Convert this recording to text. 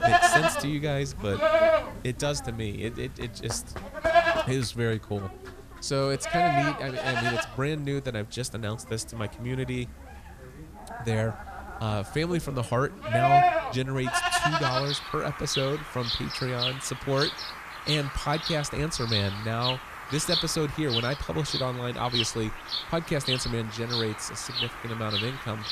makes sense to you guys, but it does to me. It it it just it is very cool. So it's kind of neat. I mean I mean it's brand new that I've just announced this to my community. There, uh, family from the heart now generates two dollars per episode from Patreon support and podcast Answer Man. Now this episode here, when I publish it online, obviously podcast Answer Man generates a significant amount of income